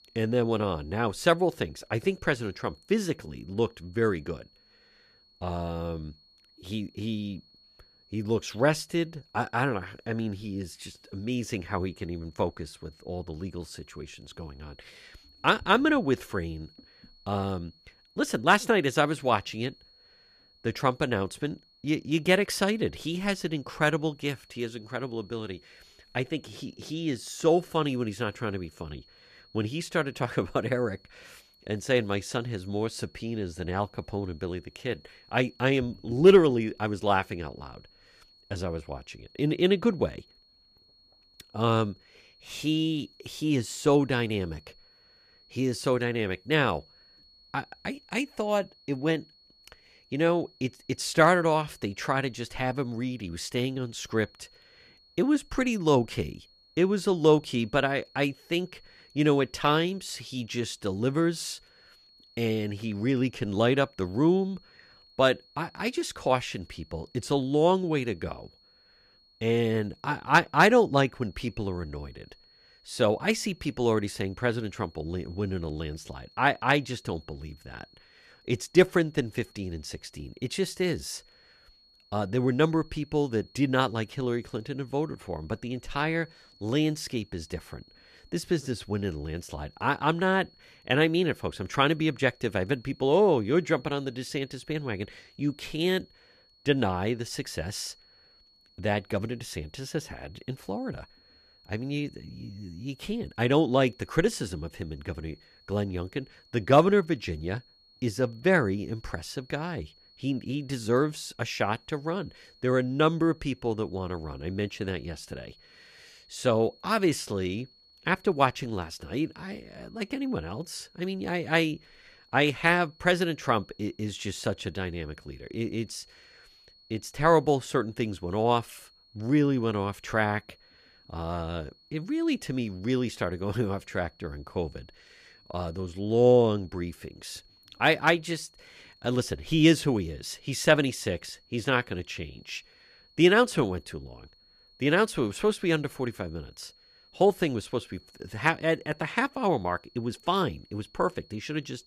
And then went on. Now several things. I think President Trump physically looked very good. Um he he he looks rested. I, I don't know. I mean, he is just amazing how he can even focus with all the legal situations going on. I, I'm gonna with frame. Um listen last night as i was watching it the trump announcement you, you get excited he has an incredible gift he has incredible ability i think he, he is so funny when he's not trying to be funny when he started talking about eric and saying my son has more subpoenas than al capone and billy the kid i, I am literally i was laughing out loud as i was watching it in, in a good way um, he, he is so dynamic he is so dynamic now I, I thought it went, you know. It it started off. They try to just have him read. He was staying on script. It was pretty low key. It was a low key. But I, I think you know at times he just delivers, and he really can light up the room. But I, I just caution people. It's a long way to go, and I I I don't like when people are annoyed. So, I see people already saying President Trump will win in a landslide. I, I just don't believe that. It's different than 15 and 16. It just is. Uh, there were a number of people that did not like Hillary Clinton and voted for him, but the entire landscape is different. This business went in a landslide. I, I'm not, and I mean it, folks, I'm trying to be objective. I've had people, oh, you're jumping on the DeSantis bandwagon. You can't deny the success that Governor DeSantis has had in Florida. I mean, you, you, you can't. I don't like the criticism of him and Governor Glenn Youngkin. The governor of Virginia is a very impressive guy. He he deserves a shot to run. There are a number of people that want to run. I mentioned that yesterday. So obviously, after watching last night, I like anyone else. I mean, I I, I have President Trump is just such a dynamic leader. It, it's it's terrible. Certain things went off. Really went off track. Uh, it really, to me, really started going off track during COVID, uh, those long briefings. I, I just, uh, listen, he is who he is. He's 76. He's not going to change. The announcement went too long. The announcement was supposed to be under 45 minutes. Whole thing was supposed to be at, at the half hour mark. It was fine. It was perfect. They should have